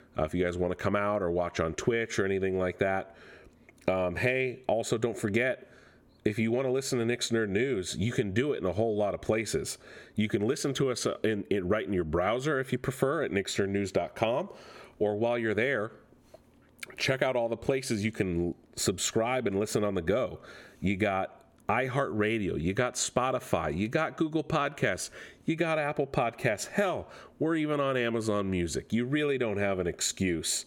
if you guys want to come out or watch on Twitch or anything like that um, hey also don't forget, if you want to listen to Knicks Nerd News, you can do it in a whole lot of places. You can listen to us in, in, right in your browser if you prefer at nixnerdnews.com. or while you're there, check out all the places you can subscribe and listen on the go. You got iHeartRadio, you got Spotify, you got Google Podcasts, you got Apple Podcasts. Hell, we're even on Amazon Music. You really don't have an excuse